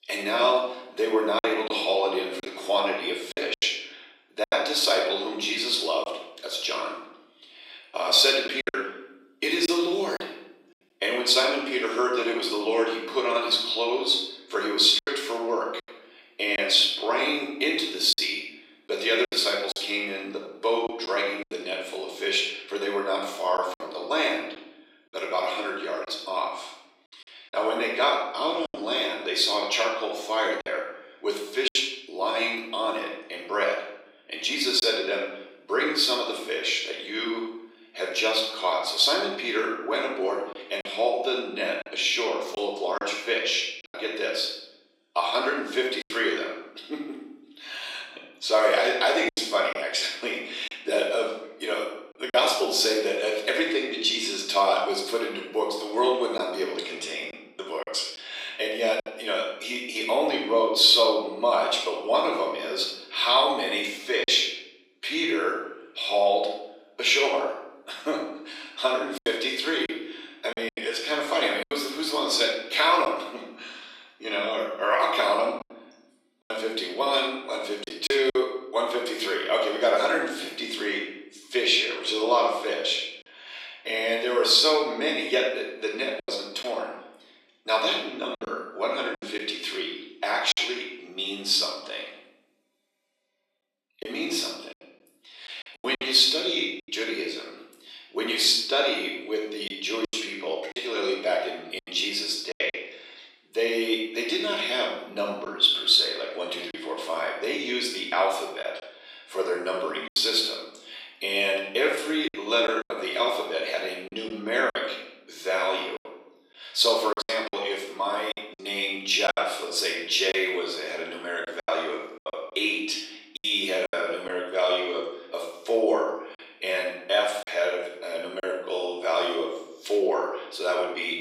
and now they were not able to haul it in for the quantity of fish. That disciple whom Jesus loved, that's John, uh, said to Peter, It is the Lord. And when Simon Peter heard that it was the Lord, he put on his clothes, for he was stripped for work, and sprang into the sea but the other disciples came in the boat dragging the net full of fish for they were not far from the land but about a hundred yards off now when they got out on land they saw a charcoal fire there with fish lying on it and bread and jesus said to them bring some of the fish that you have just caught so simon peter went aboard and hauled the net ashore full of large fish now get this a hundred and fifty three of them Sorry, I, I think it's funny, actually, that of, you know, the Gospels say that if everything that Jesus taught was put into books, the world would not be able to contain the books. And yet, you know, he, he only wrote so much, but one of them is how many fish Peter hauled ashore, 153. I mean, it's kind of funny. I mean, who's the, who's the one that said, count them, you know, or, or I'll count them. 151, 152, 153. Okay, we got 153 fish here, which is a lot of fish. And there were so many, yet the net wasn't torn. Now, that number, 153, actually means something. It means something. When you study Judaism, when you study with the Jewish people, particularly back in, in Jesus' day, they, they did not have numbers per se, like one, two, three, four, five. They used the alphabet for their numbering system. And every letter of the alphabet had a numeric value. So, for example, if my name Jeff, let's say J was, had a numeric value of, of eight, E had a numeric value of, of four, and F had a, a numerical value of four. So that would be